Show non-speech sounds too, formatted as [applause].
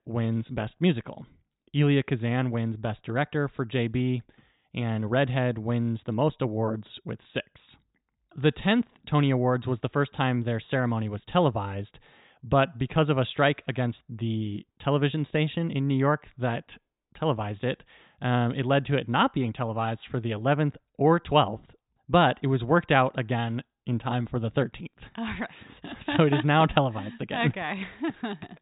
wins Best Musical. Elia Kazan wins Best Director for J. B and redhead wins the most awards with six the 10th tony awards was the first time their ceremony was televised but because of a strike against the television station in new york that televised it um, it led to it not being televised for the 11th or 12th but it was worked out again in time for the 13th all right [laughs] so it is now televised again okay